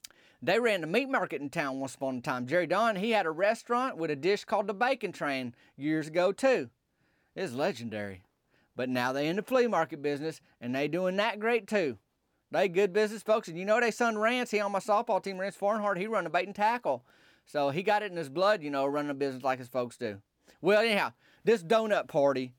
They ran the meat market in town once upon a time. Jerry Don, he had a restaurant with a dish called the Bacon Train years ago too. It's legendary. But now they in the flea market business and they doing that great too. They good business folks, and you know they son Rance, he on my softball team, Rance Foreign he run a bait and tackle. So he got it in his blood, you know, running a business like his folks do. Well anyhow, this donut party